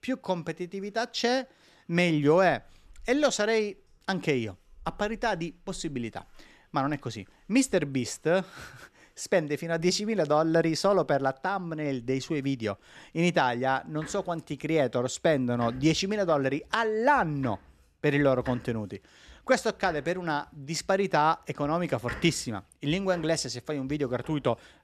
più competitività c'è, meglio è. E lo sarei anche io, a parità di possibilità. Ma non è così. MrBeast spende fino a 10.000 dollari solo per la thumbnail dei suoi video. In Italia non so quanti creator spendono 10.000 dollari all'anno per i loro contenuti. Questo accade per una disparità economica fortissima. In lingua inglese, se fai un video gratuito